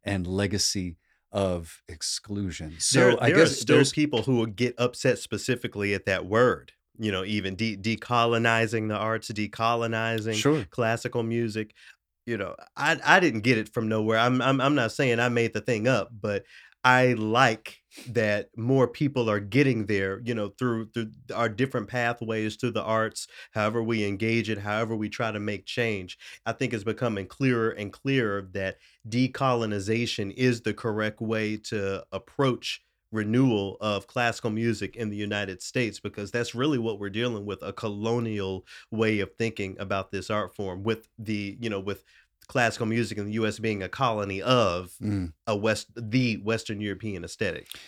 and legacy. Of exclusion, so there, there I guess those people who would get upset specifically at that word, you know, even de- decolonizing the arts, decolonizing sure. classical music, you know, i I didn't get it from nowhere. i'm I'm, I'm not saying I made the thing up, but, I like that more people are getting there, you know, through through our different pathways to the arts, however we engage it, however we try to make change. I think it's becoming clearer and clearer that decolonization is the correct way to approach renewal of classical music in the United States because that's really what we're dealing with a colonial way of thinking about this art form with the, you know, with classical music in the u s being a colony of mm. a west the Western European aesthetic